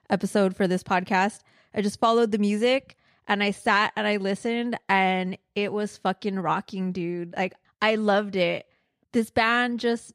episode for this podcast. I just followed the music and I sat and I listened and it was fucking rocking, dude. Like I loved it. This band just